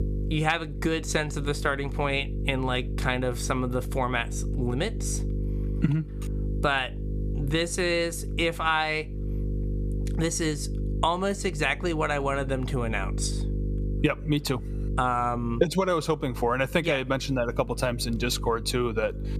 you have a good sense of the starting point and like kind of some of the formats limits Mm-hmm. but this is if i this is almost exactly what i wanted them to announce yep me too um, it's what i was hoping for and i think yeah. i had mentioned that a couple times in discord too that